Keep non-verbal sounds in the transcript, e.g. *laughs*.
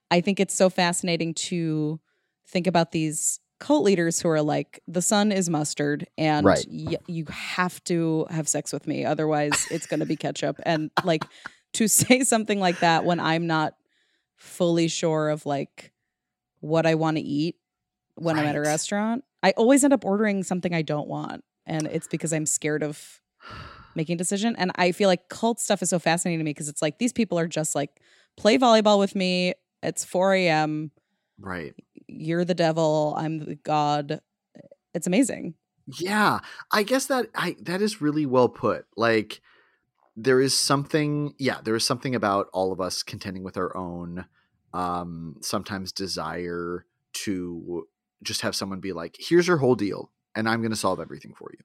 I think it's so fascinating to think about these cult leaders who are like the sun is mustard and right. y- you have to have sex with me, otherwise it's *laughs* going to be ketchup. And like to say something like that when I'm not fully sure of like what I want to eat when right. i'm at a restaurant i always end up ordering something i don't want and it's because i'm scared of making a decision and i feel like cult stuff is so fascinating to me because it's like these people are just like play volleyball with me it's 4am right you're the devil i'm the god it's amazing yeah i guess that I that is really well put like there is something yeah there is something about all of us contending with our own um sometimes desire to just have someone be like, "Here's your whole deal, and I'm going to solve everything for you."